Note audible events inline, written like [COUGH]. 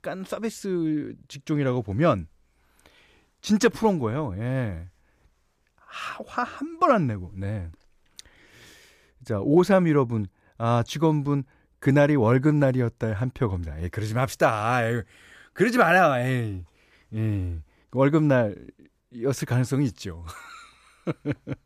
서비스 직종이라고 보면 진짜 푸른 거예요. 예. 화한번안 내고, 네. 자, 오3 1러분아 직원분, 그날이 월급 날이었다 한표 검사. 예, 그러지 맙시다. 아, 에이. 그러지 마라. 에이. 예, 월급 날었을 가능성이 있죠. [LAUGHS]